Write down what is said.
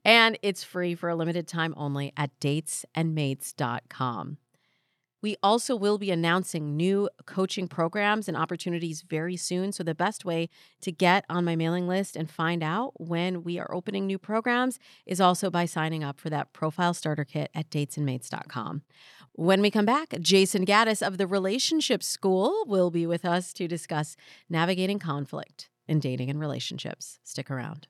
And it's free for a limited time only at datesandmates.com. We also will be announcing new coaching programs and opportunities very soon. So, the best way to get on my mailing list and find out when we are opening new programs is also by signing up for that profile starter kit at datesandmates.com. When we come back, Jason Gaddis of the Relationship School will be with us to discuss navigating conflict in dating and relationships. Stick around.